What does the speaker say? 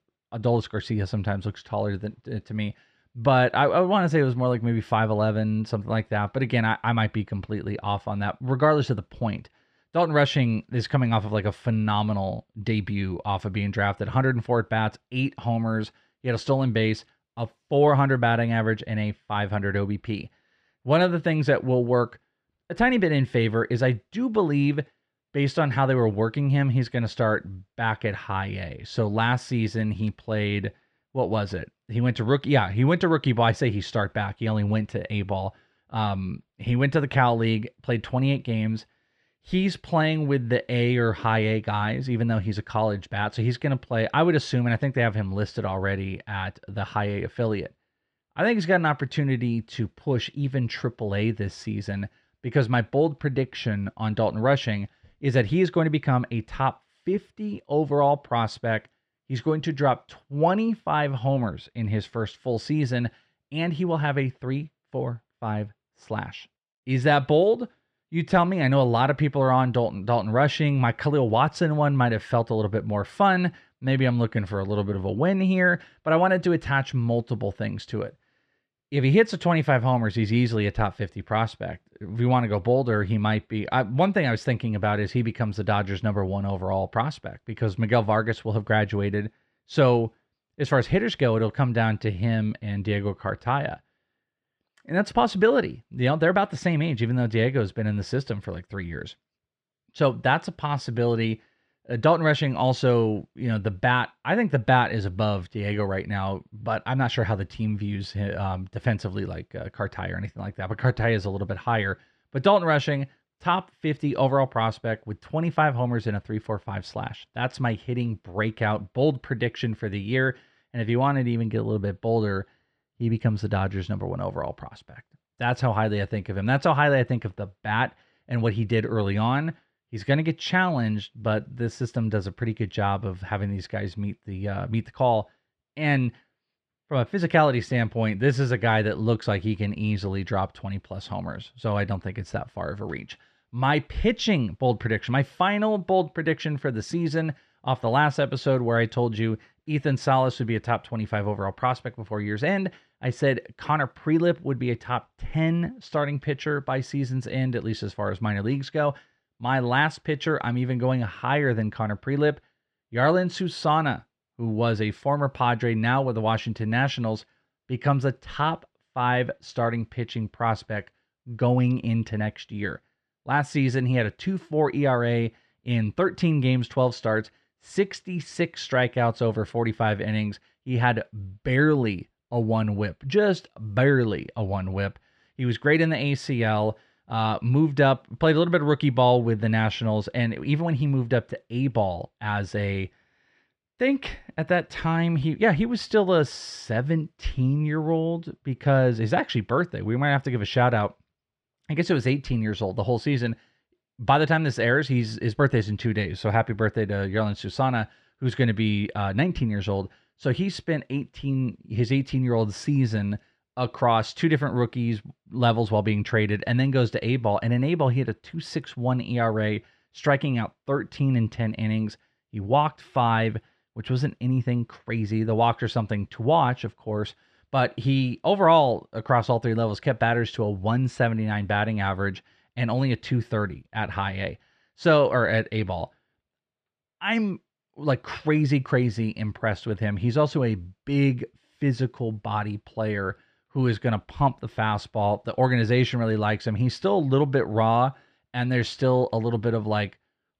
Adoles Garcia sometimes looks taller than to me but I, I want to say it was more like maybe 511 something like that but again I, I might be completely off on that regardless of the point Dalton rushing is coming off of like a phenomenal debut off of being drafted 104 bats, eight homers he had a stolen base a 400 batting average and a 500 OBP. one of the things that will work a tiny bit in favor is I do believe based on how they were working him he's gonna start back at high a so last season he played what was it? He went to rookie. Yeah, he went to rookie. Ball. I say he start back. He only went to A-ball. Um, he went to the Cal League, played 28 games. He's playing with the A or high A guys, even though he's a college bat. So he's gonna play, I would assume, and I think they have him listed already at the high A affiliate. I think he's got an opportunity to push even triple A this season because my bold prediction on Dalton Rushing is that he is going to become a top 50 overall prospect. He's going to drop 25 homers in his first full season and he will have a 3 4 5 slash. Is that bold? You tell me. I know a lot of people are on Dalton Dalton rushing. My Khalil Watson one might have felt a little bit more fun. Maybe I'm looking for a little bit of a win here, but I wanted to attach multiple things to it. If he hits a twenty-five homers, he's easily a top fifty prospect. If you want to go bolder, he might be. I, one thing I was thinking about is he becomes the Dodgers' number one overall prospect because Miguel Vargas will have graduated. So, as far as hitters go, it'll come down to him and Diego Cartaya, and that's a possibility. You know, they're about the same age, even though Diego has been in the system for like three years. So that's a possibility. Uh, Dalton Rushing also, you know, the bat. I think the bat is above Diego right now, but I'm not sure how the team views him um, defensively, like uh, Cartier or anything like that. But Cartier is a little bit higher. But Dalton Rushing, top 50 overall prospect with 25 homers in a three, four, five slash. That's my hitting breakout bold prediction for the year. And if you wanted to even get a little bit bolder, he becomes the Dodgers' number one overall prospect. That's how highly I think of him. That's how highly I think of the bat and what he did early on. He's gonna get challenged, but this system does a pretty good job of having these guys meet the uh, meet the call. And from a physicality standpoint, this is a guy that looks like he can easily drop 20 plus homers. So I don't think it's that far of a reach. My pitching bold prediction, my final bold prediction for the season off the last episode, where I told you Ethan Salas would be a top 25 overall prospect before year's end. I said Connor Prelip would be a top 10 starting pitcher by season's end, at least as far as minor leagues go. My last pitcher, I'm even going higher than Connor Prelip. Jarlin Susana, who was a former Padre now with the Washington Nationals, becomes a top five starting pitching prospect going into next year. Last season, he had a 2 4 ERA in 13 games, 12 starts, 66 strikeouts over 45 innings. He had barely a one whip, just barely a one whip. He was great in the ACL. Uh, moved up, played a little bit of rookie ball with the Nationals, and even when he moved up to A-ball as A ball, as ai think at that time he yeah he was still a 17 year old because his actually birthday we might have to give a shout out. I guess it was 18 years old the whole season. By the time this airs, he's his birthday's in two days, so happy birthday to Yarlin Susana, who's going to be uh, 19 years old. So he spent 18 his 18 year old season. Across two different rookies levels while being traded, and then goes to A ball. And in A ball, he had a 2.61 ERA, striking out 13 in 10 innings. He walked five, which wasn't anything crazy. The walks are something to watch, of course, but he overall across all three levels kept batters to a 179 batting average and only a 230 at high A. So, or at A ball. I'm like crazy, crazy impressed with him. He's also a big physical body player. Who is gonna pump the fastball? The organization really likes him. He's still a little bit raw, and there's still a little bit of like